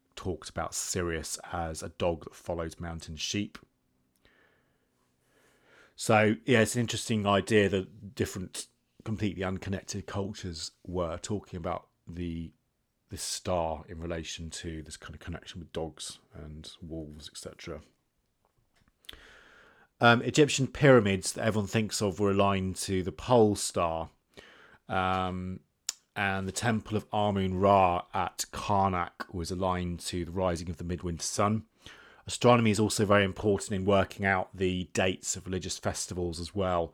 talked about Sirius as a dog that follows mountain sheep. So, yeah, it's an interesting idea that different, completely unconnected cultures were talking about the this star in relation to this kind of connection with dogs and wolves, etc. Um, Egyptian pyramids that everyone thinks of were aligned to the pole star, um, and the temple of Amun Ra at Karnak was aligned to the rising of the midwinter sun. Astronomy is also very important in working out the dates of religious festivals as well